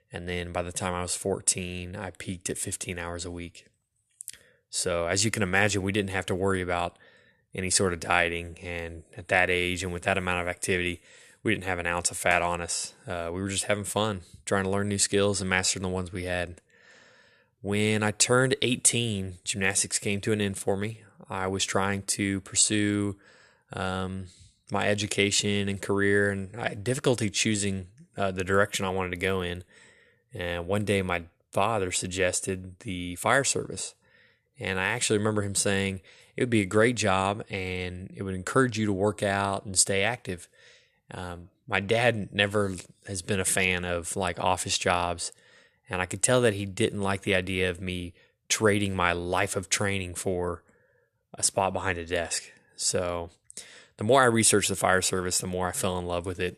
and then by the time i was 14 i peaked at 15 hours a week so as you can imagine we didn't have to worry about any sort of dieting and at that age and with that amount of activity we didn't have an ounce of fat on us. Uh, we were just having fun, trying to learn new skills and mastering the ones we had. When I turned 18, gymnastics came to an end for me. I was trying to pursue um, my education and career, and I had difficulty choosing uh, the direction I wanted to go in. And one day, my father suggested the fire service. And I actually remember him saying, It would be a great job and it would encourage you to work out and stay active. Um my dad never has been a fan of like office jobs and I could tell that he didn't like the idea of me trading my life of training for a spot behind a desk. So the more I researched the fire service the more I fell in love with it